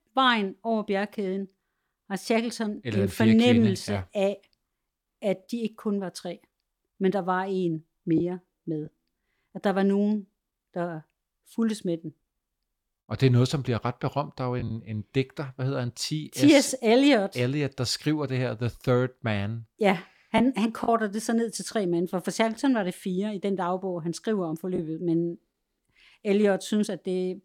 vejen over bjergkæden, har Shackleton Eller den en fornemmelse kæne, ja. af at de ikke kun var tre, men der var en mere med. At der var nogen, der fulgte med Og det er noget, som bliver ret berømt. Der er jo en, en digter, hvad hedder han? T.S. T.S. Eliot. Eliot, der skriver det her, The Third Man. Ja, han, han korter det så ned til tre mænd, for for Shelton var det fire i den dagbog, han skriver om forløbet, men Eliot synes, at det